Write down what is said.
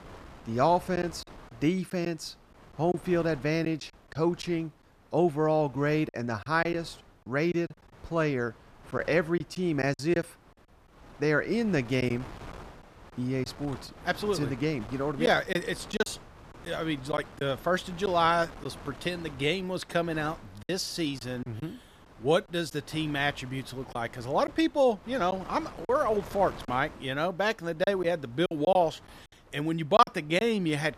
the offense, defense, home field advantage, coaching, overall grade, and the highest rated player. For every team, as if they are in the game, EA Sports. Absolutely, it's in the game. You know what I mean? Yeah, it, it's just. I mean, like the first of July. Let's pretend the game was coming out this season. Mm-hmm. What does the team attributes look like? Because a lot of people, you know, I'm we're old farts, Mike. You know, back in the day we had the Bill Walsh. And when you bought the game you had